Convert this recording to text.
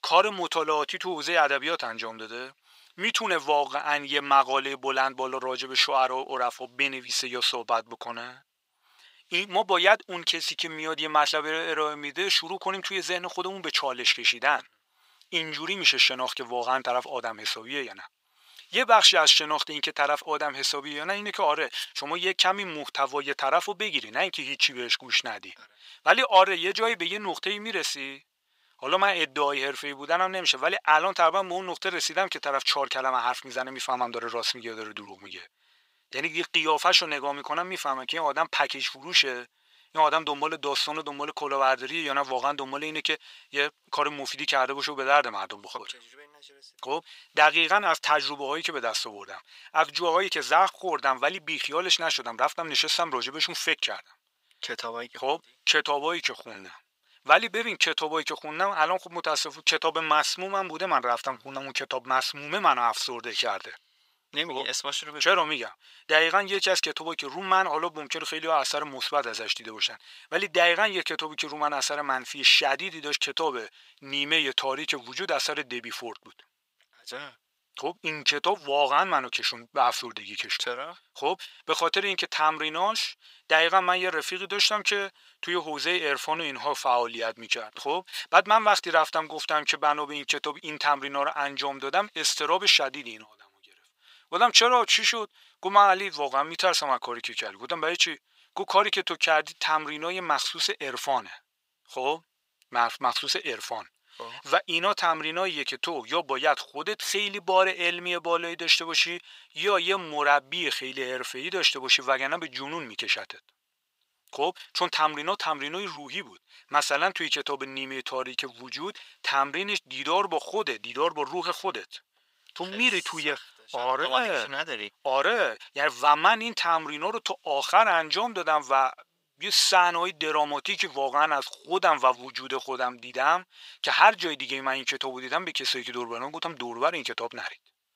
کار مطالعاتی تو حوزه ادبیات انجام داده میتونه واقعا یه مقاله بلند بالا راجع به شعرا و عرفا بنویسه یا صحبت بکنه این ما باید اون کسی که میاد یه مطلب رو ارائه میده شروع کنیم توی ذهن خودمون به چالش کشیدن اینجوری میشه شناخت که واقعا طرف آدم حسابیه یا نه یه بخشی از شناخت این که طرف آدم حسابیه یا نه اینه که آره شما یه کمی محتوای طرفو بگیری نه اینکه هیچی بهش گوش ندی ولی آره یه جایی به یه نقطه‌ای میرسی حالا من ادعای حرفه‌ای بودنم نمیشه ولی الان تقریبا به اون نقطه رسیدم که طرف چهار کلمه حرف میزنه میفهمم داره راست میگه داره دروغ میگه می یعنی یه قیافش رو نگاه میکنم میفهمم که این آدم پکیج فروشه این آدم دنبال داستان دنبال کلاورداری یا نه واقعا دنبال اینه که یه کار مفیدی کرده باشه و به درد مردم بخوره خب, خب دقیقا از تجربه هایی که به دست آوردم از که زخم خوردم ولی بیخیالش نشدم رفتم نشستم بهشون فکر کردم کتابایی خب, خب کتابایی که خوندم ولی ببین کتابایی که خوندم الان خوب متاسفم کتاب مسمومم بوده من رفتم خوندم اون کتاب مسمومه منو افسورده کرده نمیگم خب؟ اسمش رو ببنید. چرا میگم دقیقا یکی از کتابهایی که رو من حالا ممکن خیلی ها اثر مثبت ازش دیده باشن ولی دقیقا یه کتابی که رو من اثر منفی شدیدی داشت کتاب نیمه تاریک وجود اثر دبی فورد بود عجب. خب این کتاب واقعا منو کشون به افسردگی کشون چرا؟ خب به خاطر اینکه تمریناش دقیقا من یه رفیقی داشتم که توی حوزه عرفان ای و اینها فعالیت کرد. خب بعد من وقتی رفتم گفتم که بنا به این کتاب این تمرینا رو انجام دادم استراب شدید این آدمو گرفت بودم چرا چی شد گو من علی واقعا از کاری که کردی گفتم برای چی گو کاری که تو کردی تمرینای مخصوص عرفانه خب مخصوص عرفان و اینا تمریناییه که تو یا باید خودت خیلی بار علمی بالایی داشته باشی یا یه مربی خیلی حرفه‌ای داشته باشی وگرنه به جنون میکشتت خب چون تمرینا ها، تمرینای روحی بود مثلا توی کتاب نیمه تاریک وجود تمرینش دیدار با خوده دیدار با روح خودت تو میری توی آره نداری آره یعنی و من این تمرینا رو تو آخر انجام دادم و یه دراماتی که واقعا از خودم و وجود خودم دیدم که هر جای دیگه من این کتابو دیدم به کسایی که دور گفتم دور بر این کتاب نرید